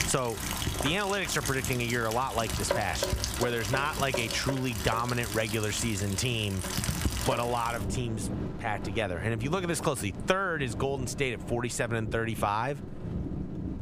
So the analytics are predicting a year a lot like this past year, where there's not like a truly dominant regular season team, but a lot of teams packed together. And if you look at this closely, third is Golden State at 47 and 35